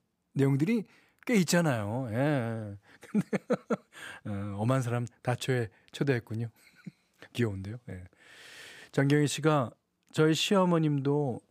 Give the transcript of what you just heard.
내용들이 꽤 있잖아요. 예. 근데 어 엄한 사람 다초에 초대했군요. 귀여운데요. 예. 장경희 씨가 저희 시어머님도